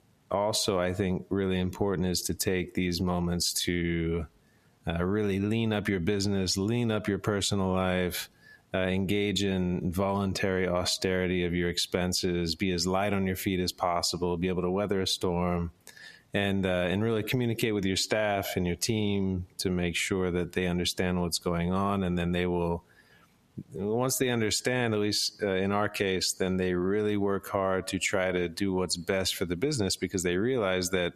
also, I think really important is to take these moments to uh, really lean up your business, lean up your personal life. Uh, engage in voluntary austerity of your expenses, be as light on your feet as possible, be able to weather a storm and, uh, and really communicate with your staff and your team to make sure that they understand what's going on. And then they will, once they understand, at least uh, in our case, then they really work hard to try to do what's best for the business because they realize that